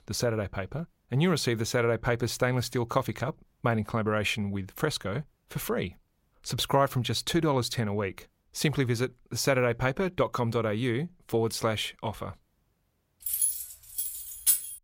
the saturday paper and you'll receive the saturday paper's stainless steel coffee cup made in collaboration with fresco for free subscribe from just $2.10 a week Simply visit thesaturdaypaper.com.au forward slash offer.